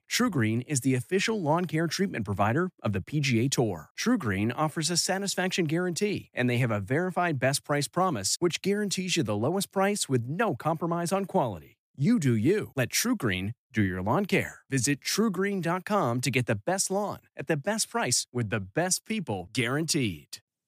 True Green is the official lawn care treatment provider of the PGA Tour. True green offers a satisfaction guarantee, and they have a verified best price promise, which guarantees you the lowest price with no compromise on quality you do you let truegreen do your lawn care visit truegreen.com to get the best lawn at the best price with the best people guaranteed